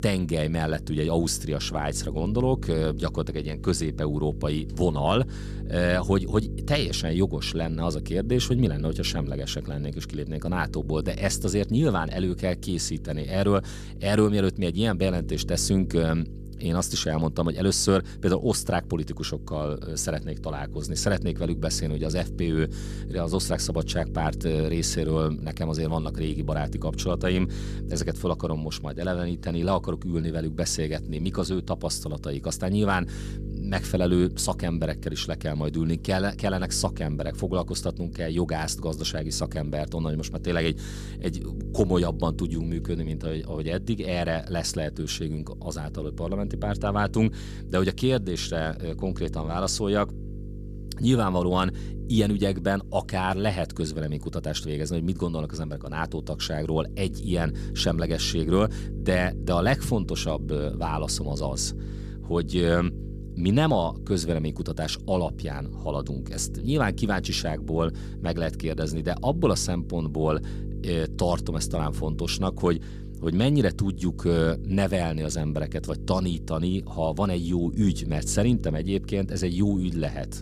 Tengely mellett, ugye, egy Ausztria-Svájcra gondolok, gyakorlatilag egy ilyen közép-európai vonal, hogy, hogy teljesen jogos lenne az a kérdés, hogy mi lenne, ha semlegesek lennénk és kilépnénk a nato De ezt azért nyilván elő kell készíteni erről, erről mielőtt mi egy ilyen bejelentést teszünk. Én azt is elmondtam, hogy először például osztrák politikusokkal szeretnék találkozni. Szeretnék velük beszélni, hogy az FPÖ, az Osztrák Szabadságpárt részéről nekem azért vannak régi baráti kapcsolataim. Ezeket fel akarom most majd eleveníteni, le akarok ülni velük, beszélgetni, mik az ő tapasztalataik. Aztán nyilván megfelelő szakemberekkel is le kell majd ülni, kellenek szakemberek, foglalkoztatnunk kell jogászt, gazdasági szakembert, onnan, hogy most már tényleg egy, egy komolyabban tudjunk működni, mint ahogy eddig. Erre lesz lehetőségünk azáltal, hogy parlament pártá váltunk, de hogy a kérdésre konkrétan válaszoljak, nyilvánvalóan ilyen ügyekben akár lehet közveleménykutatást végezni, hogy mit gondolnak az emberek a nato egy ilyen semlegességről, de de a legfontosabb válaszom az az, hogy mi nem a közveleménykutatás alapján haladunk. Ezt nyilván kíváncsiságból meg lehet kérdezni, de abból a szempontból tartom ezt talán fontosnak, hogy hogy mennyire tudjuk nevelni az embereket, vagy tanítani, ha van egy jó ügy, mert szerintem egyébként ez egy jó ügy lehet,